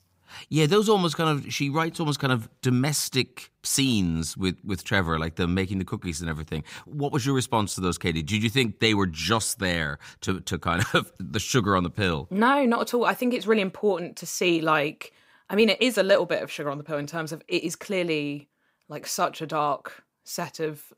Yeah, those almost kind of she writes almost kind of domestic scenes with, with Trevor, like them making the cookies and everything. What was your response to those, Katie? Did you think they were just there to to kind of the sugar on the pill? No, not at all. I think it's really important to see, like I mean, it is a little bit of sugar on the pill in terms of it is clearly like such a dark Set of